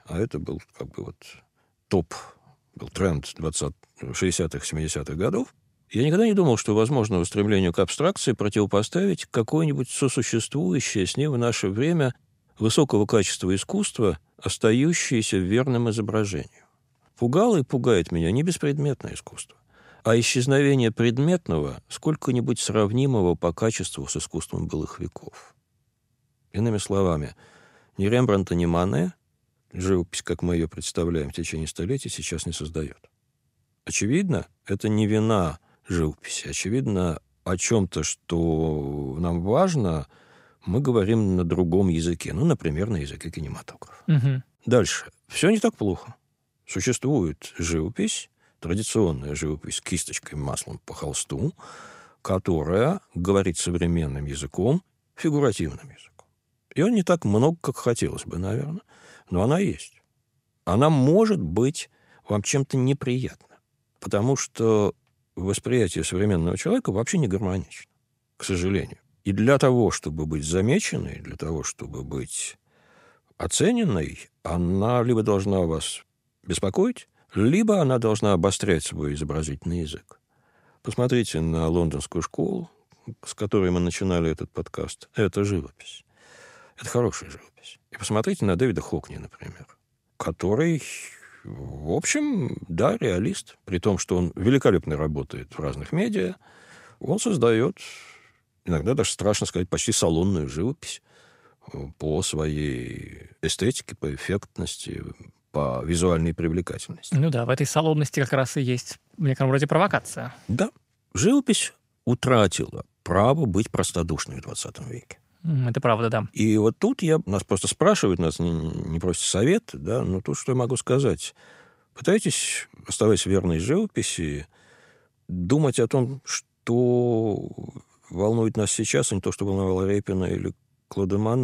а это был как бы вот топ, был тренд 60-х, 70-х годов, я никогда не думал, что возможно устремлению к абстракции противопоставить какое-нибудь сосуществующее с ним в наше время высокого качества искусства, остающееся в верном изображении. Пугало и пугает меня не беспредметное искусство, а исчезновение предметного, сколько-нибудь сравнимого по качеству с искусством былых веков. Иными словами, ни Рембрандта, ни Мане, живопись, как мы ее представляем в течение столетий, сейчас не создает. Очевидно, это не вина Живописи. Очевидно, о чем-то, что нам важно, мы говорим на другом языке, ну, например, на языке кинематографа. Угу. Дальше. Все не так плохо. Существует живопись, традиционная живопись с кисточкой маслом по холсту, которая говорит современным языком, фигуративным языком. И он не так много, как хотелось бы, наверное. Но она есть. Она может быть вам чем-то неприятна. Потому что восприятие современного человека вообще не гармонично, к сожалению. И для того, чтобы быть замеченной, для того, чтобы быть оцененной, она либо должна вас беспокоить, либо она должна обострять свой изобразительный язык. Посмотрите на лондонскую школу, с которой мы начинали этот подкаст. Это живопись. Это хорошая живопись. И посмотрите на Дэвида Хокни, например, который в общем, да, реалист. При том, что он великолепно работает в разных медиа, он создает, иногда даже страшно сказать, почти салонную живопись по своей эстетике, по эффектности, по визуальной привлекательности. Ну да, в этой салонности как раз и есть, мне кажется, вроде провокация. Да. Живопись утратила право быть простодушной в 20 веке. Это правда, да. И вот тут я, нас просто спрашивают, нас не просят совет, да, но тут что я могу сказать? Пытайтесь, оставаясь верной живописи, думать о том, что волнует нас сейчас, а не то, что волновало Репина или Клода